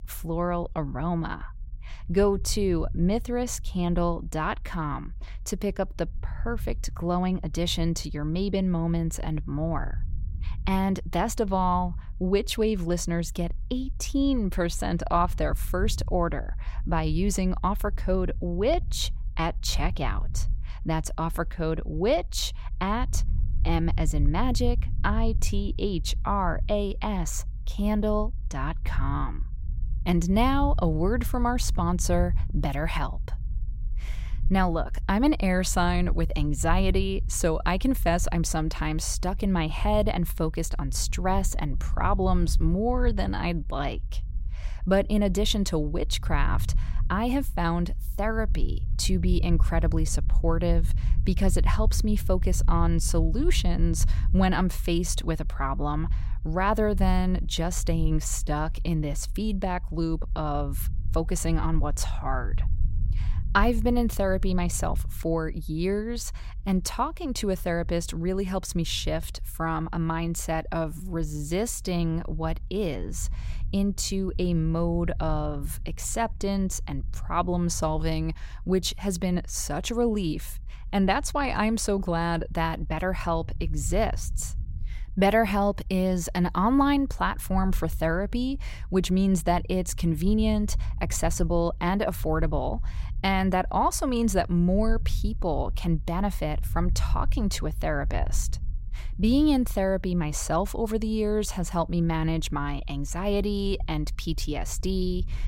floral aroma. Go to MithrasCandle.com to pick up the perfect glowing addition to your Mabin moments and more. And best of all, Witchwave listeners get 18% off their first order by using offer code WITCH at checkout. That's offer code WITCH at M-as-in-magic-i-t-h-r-a-s-candle.com. And now, a word from our sponsor, BetterHelp. Now, look, I'm an air sign with anxiety, so I confess I'm sometimes stuck in my head and focused on stress and problems more than I'd like. But in addition to witchcraft, I have found therapy to be incredibly supportive because it helps me focus on solutions when I'm faced with a problem rather than just staying stuck in this feedback loop of focusing on what's hard. I've been in therapy myself for years, and talking to a therapist really helps me shift from a mindset of resisting what is into a mode of acceptance and problem solving, which has been such a relief. And that's why I'm so glad that BetterHelp exists. BetterHelp is an online platform for therapy, which means that it's convenient, accessible, and affordable. And that also means that more people can benefit from talking to a therapist. Being in therapy myself over the years has helped me manage my anxiety and PTSD